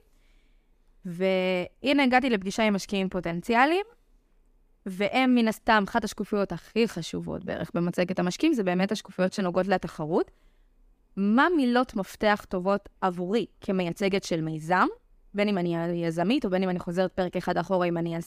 והנה הגעתי לפגישה עם משקיעים פוטנציאליים, והם מן הסתם אחת השקופיות הכי חשובות בערך במצגת המשקיעים, זה באמת השקופיות שנוגעות לתחרות. מה מילות מפתח טובות עבורי כמייצגת של מיזם, בין אם אני היזמית, או בין אם אני חוזרת פרק אחד אחורה, אם אני